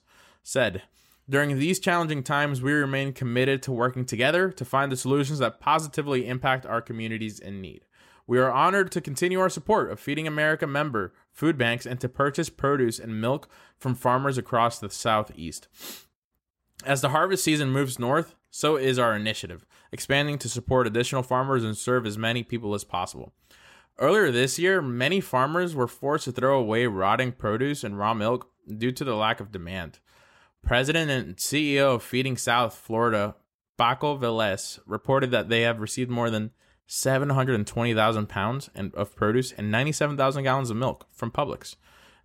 said, during these challenging times we remain committed to working together to find the solutions that positively impact our communities in need. We are honored to continue our support of Feeding America member food banks and to purchase produce and milk from farmers across the southeast. As the harvest season moves north, so is our initiative, expanding to support additional farmers and serve as many people as possible earlier this year, many farmers were forced to throw away rotting produce and raw milk due to the lack of demand. president and ceo of feeding south florida, Paco velez, reported that they have received more than 720,000 pounds of produce and 97,000 gallons of milk from publix.